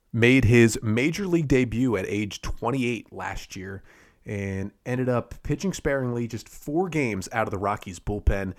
Made his major league debut at age 28 last year and ended up pitching sparingly just four games out of the rockies bullpen